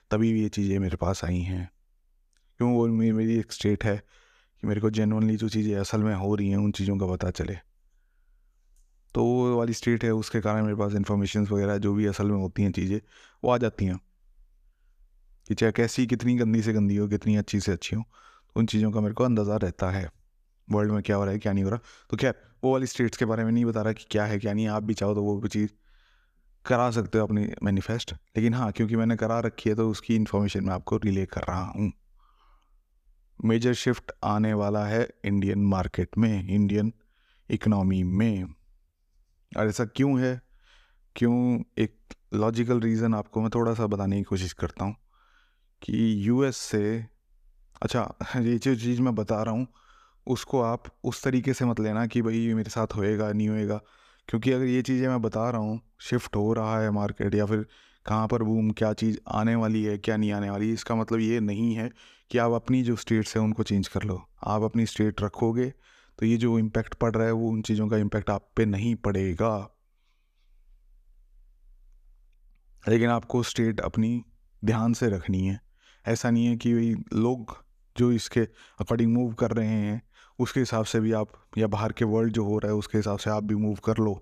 तभी भी ये चीज़ें मेरे पास आई हैं क्यों वो मेरी एक स्टेट है कि मेरे को जेनवनली जो चीज़ें असल में हो रही हैं उन चीज़ों का पता चले तो वो वाली स्टेट है उसके कारण मेरे पास इंफॉर्मेशन वगैरह जो भी असल में होती हैं चीज़ें वो आ जाती हैं कि चाहे कैसी कितनी गंदी से गंदी हो कितनी अच्छी से अच्छी हो तो उन चीज़ों का मेरे को अंदाज़ा रहता है वर्ल्ड में क्या हो रहा है क्या नहीं हो रहा तो खैर वो वाली स्टेट्स के बारे में नहीं बता रहा कि क्या है क्या नहीं आप भी चाहो तो वो भी चीज़ करा सकते हो अपनी मैनिफेस्ट लेकिन हाँ क्योंकि मैंने करा रखी है तो उसकी इन्फॉर्मेशन मैं आपको रिले कर रहा हूँ मेजर शिफ्ट आने वाला है इंडियन मार्केट में इंडियन इकनॉमी में और ऐसा क्यों है क्यों एक लॉजिकल रीज़न आपको मैं थोड़ा सा बताने की कोशिश करता हूँ कि यूएस से अच्छा ये जो चीज मैं बता रहा हूँ उसको आप उस तरीके से मत लेना कि भाई ये मेरे साथ होएगा नहीं होएगा क्योंकि अगर ये चीज़ें मैं बता रहा हूँ शिफ्ट हो रहा है मार्केट या फिर कहाँ पर बूम क्या चीज़ आने वाली है क्या नहीं आने वाली है इसका मतलब ये नहीं है कि आप अपनी जो स्टेट्स हैं उनको चेंज कर लो आप अपनी स्टेट रखोगे तो ये जो इम्पेक्ट पड़ रहा है वो उन चीज़ों का इम्पेक्ट आप पे नहीं पड़ेगा लेकिन आपको स्टेट अपनी ध्यान से रखनी है ऐसा नहीं है कि लोग जो इसके अकॉर्डिंग मूव कर रहे हैं उसके हिसाब से भी आप या बाहर के वर्ल्ड जो हो रहा है उसके हिसाब से आप भी मूव कर लो